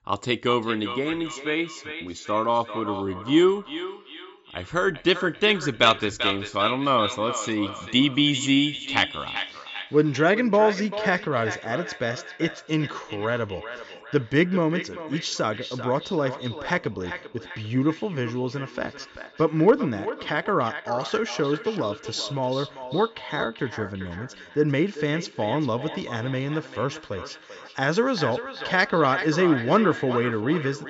I'll take over in the gaming space. We start off with a review. I've heard different things about this game, so I don't know. So let's see. DBZ Kakarot. When Dragon Ball Z Kakarot is at its best, it's incredible. The big moments of each saga are brought to life impeccably with beautiful visuals and effects. But more than that, Kakarot also shows the love to smaller, more character driven moments that made fans fall in love with the anime in the first place. As a result, Kakarot is a wonderful way to revisit